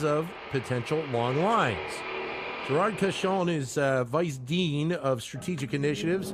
of potential long lines. Gerard Cachon is uh, vice dean of strategic initiatives,